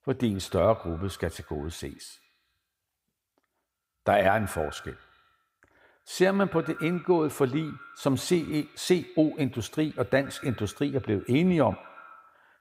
fordi en større gruppe skal til gode ses. Der er en forskel. Ser man på det indgåede forlig, som CO Industri og Dansk Industri er blevet enige om,